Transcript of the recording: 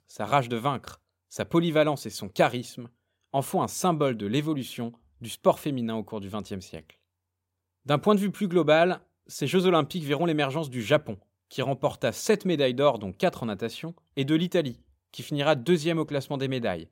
sa rage de vaincre, sa polyvalence et son charisme en font un symbole de l'évolution du sport féminin au cours du XXe siècle. D'un point de vue plus global, ces Jeux olympiques verront l'émergence du Japon, qui remporta sept médailles d'or dont quatre en natation, et de l'Italie, qui finira deuxième au classement des médailles,